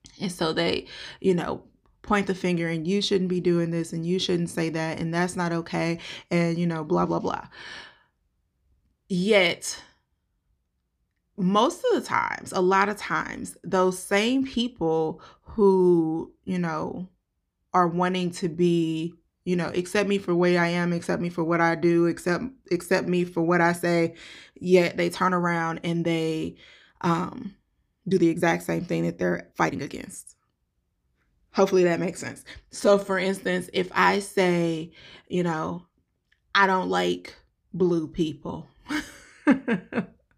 And so they, you know, point the finger and you shouldn't be doing this and you shouldn't say that and that's not okay and, you know, blah, blah, blah. Yet, most of the times, a lot of times, those same people who, you know, are wanting to be. You know, accept me for the way I am. Accept me for what I do. Accept, accept me for what I say. Yet they turn around and they um, do the exact same thing that they're fighting against. Hopefully that makes sense. So, for instance, if I say, you know, I don't like blue people.